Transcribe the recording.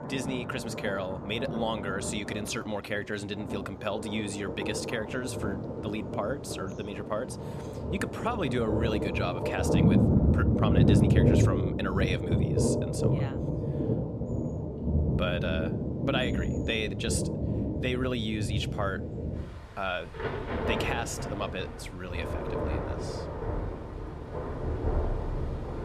Disney Christmas Carol, made it longer so you could insert more characters, and didn't feel compelled to use your biggest characters for the lead parts or the major parts, you could probably do a really good job of casting with pr- prominent Disney characters from an array of movies and so on. Yeah. But uh, but I agree. They just they really use each part. Uh, they cast the Muppets really effectively in this.